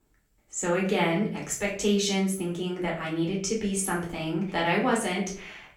So, again, expectations, thinking that I needed to be something that I wasn't.